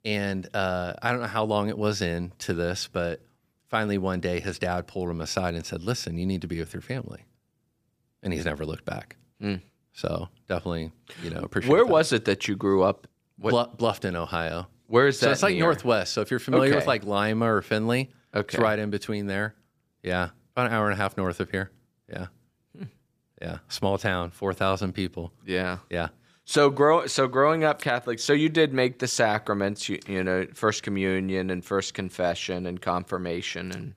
And uh, I don't know how long it was in to this, but finally one day, his dad pulled him aside and said, "Listen, you need to be with your family," and he's never looked back. Mm. So, definitely, you know, appreciate Where that. was it that you grew up? Bluff, Bluffton, Ohio. Where is so that? So, it's near? like northwest. So, if you're familiar okay. with like Lima or Findlay, okay. it's right in between there. Yeah. About an hour and a half north of here. Yeah. yeah. Small town, 4,000 people. Yeah. Yeah. So, grow so growing up Catholic. So, you did make the sacraments, you, you know, first communion and first confession and confirmation and